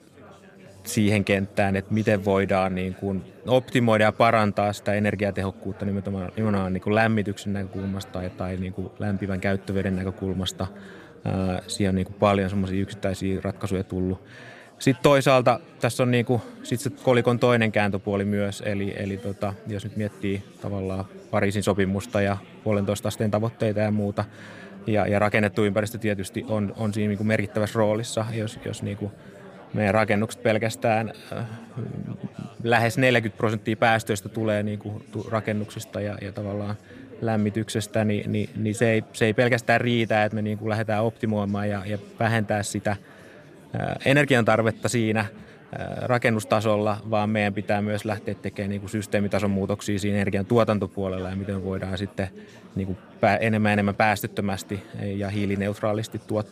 siihen kenttään, että miten voidaan niin – optimoida ja parantaa sitä energiatehokkuutta nimenomaan, nimenomaan niin kuin lämmityksen näkökulmasta tai, niin kuin lämpivän käyttöveden näkökulmasta. Mm. Äh, siinä on niin kuin, paljon semmoisia yksittäisiä ratkaisuja tullut. Sitten toisaalta tässä on niin kuin, sit se kolikon toinen kääntöpuoli myös, eli, eli tota, jos nyt miettii tavallaan Pariisin sopimusta ja puolentoista asteen tavoitteita ja muuta, ja, ja, rakennettu ympäristö tietysti on, on siinä niin kuin merkittävässä roolissa, jos, jos niin kuin, meidän rakennukset pelkästään äh, lähes 40 prosenttia päästöistä tulee niin kuin, tu- rakennuksista ja, ja, tavallaan lämmityksestä, niin, niin, niin se, ei, se ei pelkästään riitä, että me niin kuin, lähdetään optimoimaan ja, ja vähentää sitä äh, energiantarvetta siinä äh, rakennustasolla, vaan meidän pitää myös lähteä tekemään niin kuin, systeemitason muutoksia siinä energiantuotantopuolella ja miten voidaan sitten niin kuin, pä- enemmän enemmän päästöttömästi ja hiilineutraalisti